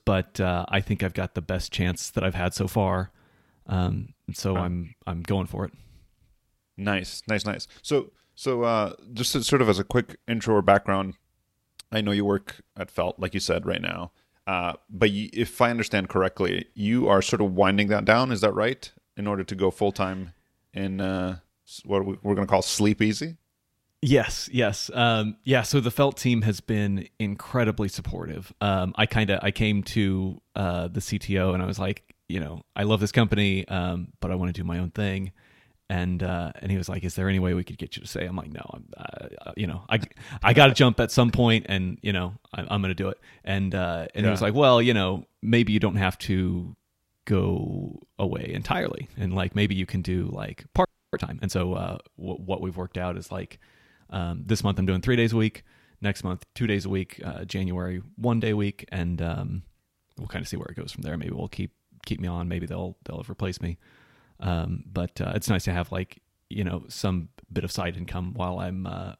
but uh, I think I've got the best chance that I've had so far. Um, and so um, I'm, I'm going for it. Nice, nice, nice. So, so uh, just sort of as a quick intro or background, I know you work at Felt, like you said, right now. Uh, but you, if I understand correctly, you are sort of winding that down, is that right? In order to go full time in uh, what we, we're going to call sleep easy? yes yes um yeah so the felt team has been incredibly supportive um i kind of i came to uh the cto and i was like you know i love this company um but i want to do my own thing and uh and he was like is there any way we could get you to say i'm like no i'm uh, you know i i gotta jump at some point and you know I, i'm gonna do it and uh and he yeah. was like well you know maybe you don't have to go away entirely and like maybe you can do like part-time and so uh w- what we've worked out is like um, this month I'm doing three days a week. Next month two days a week. Uh January one day a week. And um we'll kinda see where it goes from there. Maybe we'll keep keep me on. Maybe they'll they'll replace me. Um but uh it's nice to have like, you know, some bit of side income while I'm